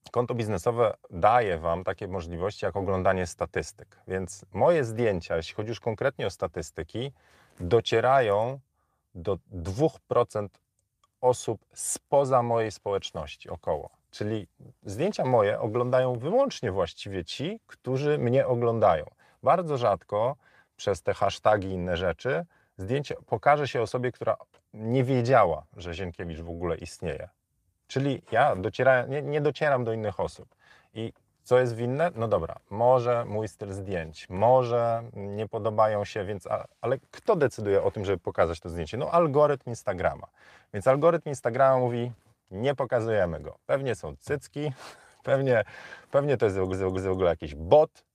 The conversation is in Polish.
Konto biznesowe daje wam takie możliwości jak oglądanie statystyk, więc moje zdjęcia, jeśli chodzi już konkretnie o statystyki, docierają do 2% osób spoza mojej społeczności, około. Czyli zdjęcia moje oglądają wyłącznie właściwie ci, którzy mnie oglądają. Bardzo rzadko przez te hashtagi i inne rzeczy, zdjęcie pokaże się osobie, która nie wiedziała, że Ziemkiewicz w ogóle istnieje. Czyli ja dociera, nie, nie docieram do innych osób. I co jest winne? No dobra, może mój styl zdjęć, może nie podobają się, więc, ale, ale kto decyduje o tym, żeby pokazać to zdjęcie? No, algorytm Instagrama. Więc algorytm Instagrama mówi, nie pokazujemy go. Pewnie są cycki. Pewnie, pewnie to jest w ogóle jakiś bot,